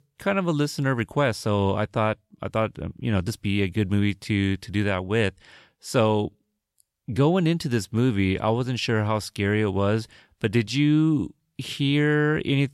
kind of a listener request so i thought i thought you know this be a good movie to to do that with so going into this movie i wasn't sure how scary it was but did you hear